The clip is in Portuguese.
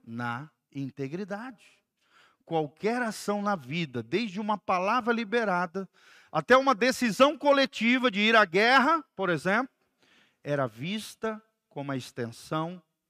na integridade. Qualquer ação na vida, desde uma palavra liberada até uma decisão coletiva de ir à guerra, por exemplo, era vista como a extensão